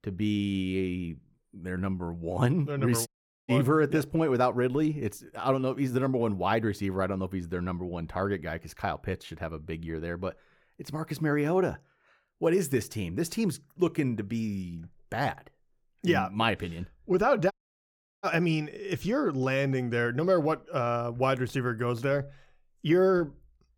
to be a, their number one their number receiver one. at this yeah. point without ridley it's i don't know if he's the number one wide receiver i don't know if he's their number one target guy because kyle pitts should have a big year there but it's marcus mariota what is this team this team's looking to be bad in yeah my opinion without doubt i mean if you're landing there no matter what uh, wide receiver goes there you're